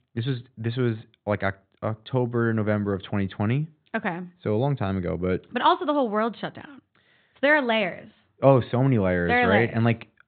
this was this was like o- October, November of twenty twenty. Okay, so a long time ago, but but also the whole world shut down. So, there are layers. Oh, so many layers, there right? Layers. And, like,